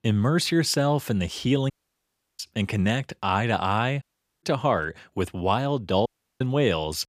immerse yourself in the healing and connect eye to eye to heart with wild dolphins and whales